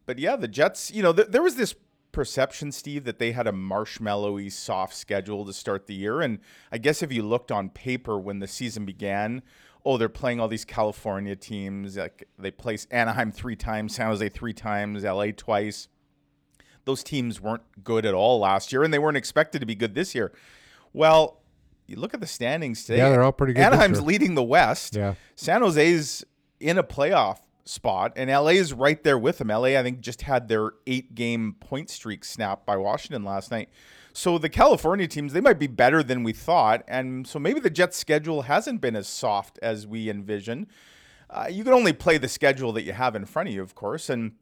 but yeah the jets you know th- there was this perception steve that they had a marshmallowy soft schedule to start the year and i guess if you looked on paper when the season began oh they're playing all these california teams like they place anaheim three times san jose three times la twice those teams weren't good at all last year, and they weren't expected to be good this year. Well, you look at the standings today. Yeah, they're all pretty good. Anaheim's country. leading the West. Yeah. San Jose's in a playoff spot, and L.A. is right there with them. L.A., I think, just had their eight-game point streak snapped by Washington last night. So the California teams, they might be better than we thought, and so maybe the Jets' schedule hasn't been as soft as we envision. Uh, you can only play the schedule that you have in front of you, of course, and –